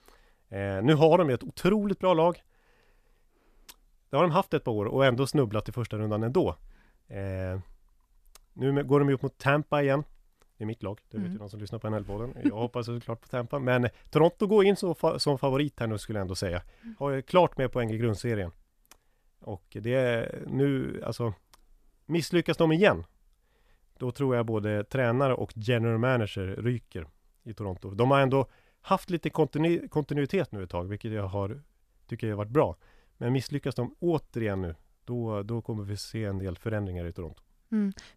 Eh, nu har de ju ett otroligt bra lag. Det har de haft ett par år och ändå snubblat i första rundan ändå. Eh, nu går de ju upp mot Tampa igen. Det är mitt lag, det vet mm. ju någon som lyssnar på nl podden Jag hoppas såklart på Tampa, men Toronto går in som favorit här nu, skulle jag ändå säga. Har ju klart med på i grundserien. Och det är nu, alltså... Misslyckas de igen, då tror jag både tränare och general manager ryker i Toronto. De har ändå haft lite kontinuitet nu ett tag, vilket jag har, tycker jag har varit bra. Men misslyckas de återigen nu, då, då kommer vi se en del förändringar i Toronto. Mm.